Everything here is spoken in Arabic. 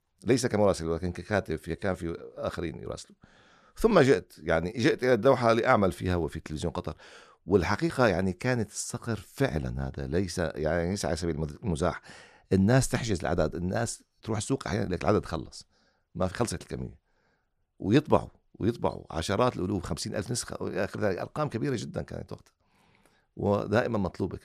ليس كمراسل ولكن ككاتب فيها كان في اخرين يراسلوا ثم جئت يعني جئت الى الدوحه لاعمل فيها وفي تلفزيون قطر والحقيقه يعني كانت الصقر فعلا هذا ليس يعني ليس على سبيل المزاح الناس تحجز الاعداد الناس تروح السوق احيانا لك العدد خلص ما في خلصت الكميه ويطبعوا ويطبعوا عشرات الالوف خمسين الف نسخه ارقام كبيره جدا كانت وقتها ودائما مطلوبك